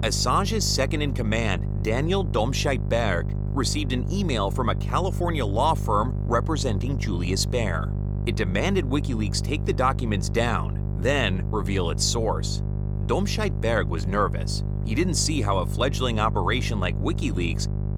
Assange's second in command, Daniel Domscheit Berg, Received an email from a California law firm representing Julius Baer. It demanded WikiLeaks take the documents down, then reveal its source. Domscheit Berg was nervous. He didn't see how a fledgling operation like WikiLeaks